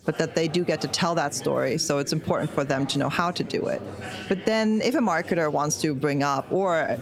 but that they do get to tell that story so it's important for them to know how to do it but then if a marketer wants to bring up or